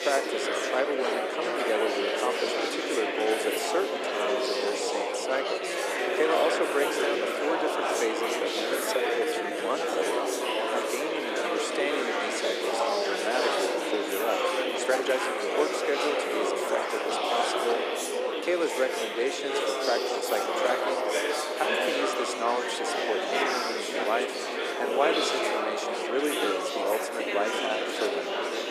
of tribal women coming together to accomplish particular goals at certain times of their synced cycles. Kayla also breaks down the four different phases that women cycle through monthly and how gaining an understanding of these cycles can dramatically improve your life strategizing your work schedule to be as effective as possible, Kayla's recommendations for practical cycle tracking, how you can use this knowledge to support any woman in your life. And why this information really is the ultimate life hack for women.